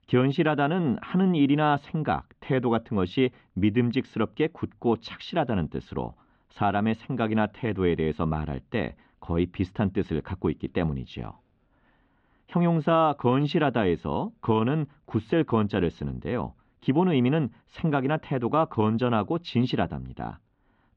견실하다는 하는 일이나 생각 태도 같은 것이 믿음직스럽게 굳고 착실하다는 뜻으로 사람의 생각이나 태도에 대해서 말할 때 거의 비슷한 뜻을 갖고 있기 때문이죠. 형용사 건실하다에서 건은 굳셀 건자를 쓰는데요. 기본 의미는 생각이나 태도가 건전하고 진실하답니다.